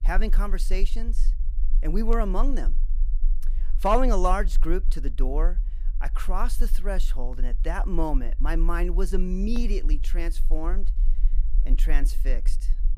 having conversations, and we were among them. Following a large group to the door, I crossed the threshold, and at that moment, my mind was immediately transformed and transfixed.